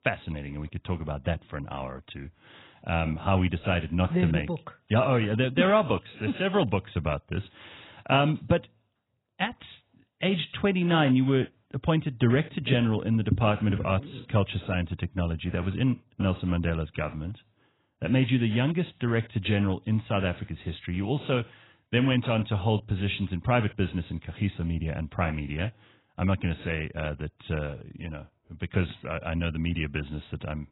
fascinating and we could talk about that for an hour or two um, how we decided not there's to make. A book. yeah oh yeah there, there are books there's several books about this um, but at age 29 you were. Appointed Director General in the Department of Arts, Culture, Science and Technology. That was in Nelson Mandela's government. That made you the youngest Director General in South Africa's history. You also then went on to hold positions in private business in Cahiso Media and Prime Media. I'm not going to say uh, that, uh, you know, because I, I know the media business, that I'm